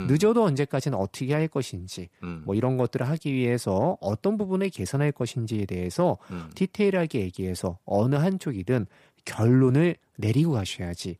늦어도 언제까지는 어떻게 할 것인지 음. 뭐 이런 것들을 하기 위해서 어떤 부분을 개선할 것인지에 대해서 음. 디테일하게 얘기해서 어느 한쪽이든 결론을 내리고 가셔야지